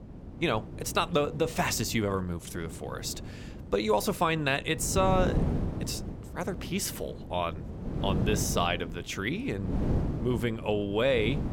you know it's not the the fastest you've ever moved through the forest, but you also find that it's uh it's rather peaceful on. On this side of the tree and moving away